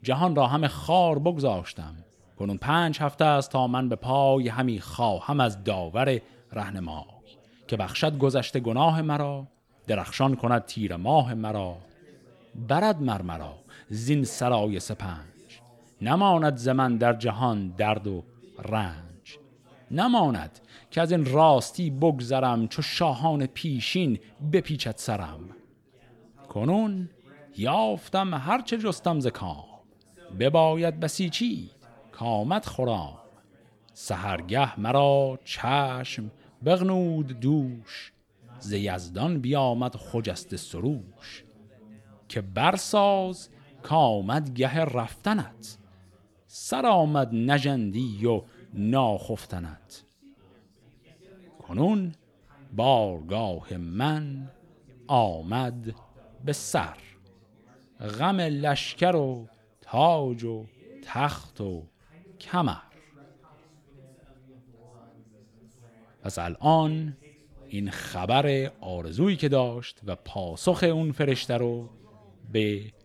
جهان را همه خار بگذاشتم کنون پنج هفته است تا من به پای همی خواهم هم از داور رهنمای که بخشد گذشته گناه مرا درخشان کند تیر ماه مرا برد مرمرا زین سرای سپنج نماند زمن در جهان درد و رنج نماند که از این راستی بگذرم چو شاهان پیشین بپیچد سرم کنون یافتم هرچه جستم ز کام بباید بسیچید کامت خرام سهرگه مرا چشم بغنود دوش ز یزدان بیامد خجست سروش که برساز کامد گه رفتنت سر آمد نجندی و ناخفتنت کنون بارگاه من آمد به سر غم لشکر و تاج و تخت و کمر پس الان این خبر آرزویی که داشت و پاسخ اون فرشته رو به